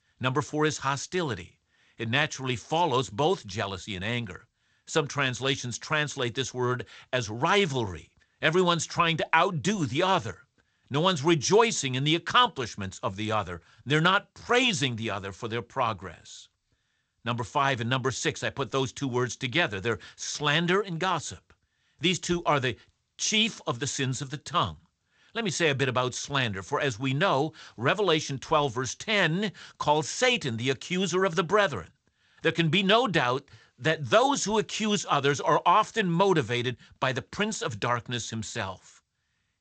Number four is hostility. It naturally follows both jealousy and anger. Some translations translate this word as rivalry. Everyone's trying to outdo the other. No one's rejoicing in the accomplishments of the other. They're not praising the other for their progress. Number five and number six, I put those two words together. They're slander and gossip. These two are the chief of the sins of the tongue. Let me say a bit about slander, for as we know, Revelation 12, verse 10, calls Satan the accuser of the brethren. There can be no doubt that those who accuse others are often motivated by the prince of darkness himself.